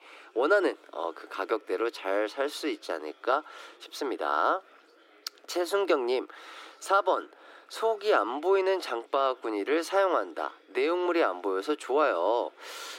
원하는, 어, 그 가격대로 잘살수 있지 않을까 싶습니다. 최순경님, 4번. 속이 안 보이는 장바구니를 사용한다. 내용물이 안 보여서 좋아요.